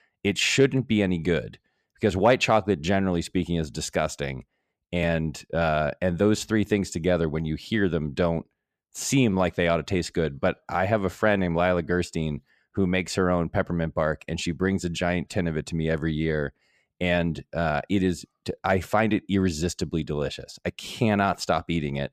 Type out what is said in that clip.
It shouldn't be any good because white chocolate, generally speaking, is disgusting, and uh, and those three things together, when you hear them, don't seem like they ought to taste good. But I have a friend named Lila Gerstein who makes her own peppermint bark and she brings a giant tin of it to me every year and uh, it is i find it irresistibly delicious i cannot stop eating it